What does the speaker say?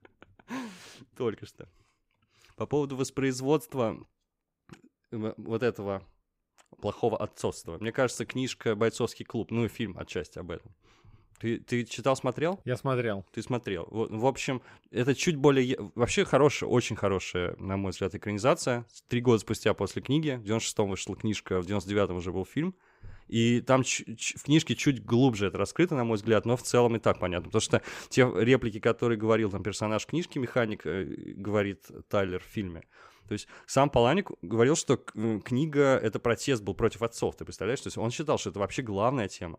только что. По поводу воспроизводства вот этого плохого отцовства. Мне кажется, книжка «Бойцовский клуб», ну и фильм отчасти об этом. Ты, ты читал, смотрел? Я смотрел. Ты смотрел. В общем, это чуть более... Вообще, хорошая, очень хорошая, на мой взгляд, экранизация. Три года спустя после книги. В 96-м вышла книжка, в 99-м уже был фильм. И там в книжке чуть глубже это раскрыто, на мой взгляд, но в целом и так понятно. Потому что те реплики, которые говорил там персонаж книжки, механик, говорит Тайлер в фильме. То есть сам Паланик говорил, что книга — это протест был против отцов, ты представляешь? То есть он считал, что это вообще главная тема.